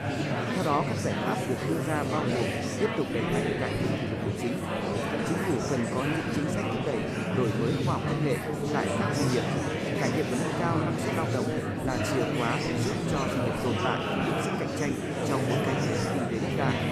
Theo đó, các giải pháp được đưa ra bao gồm tiếp tục đẩy mạnh cải cách thủ tục hành chính. Chính phủ cần có những chính sách thúc đẩy đổi mới khoa học công nghệ tại các doanh nghiệp, cải thiện và nâng cao năng suất lao động là chìa khóa giúp cho doanh nghiệp tồn tại và đủ sức cạnh tranh trong bối cảnh nền kinh tế nước ta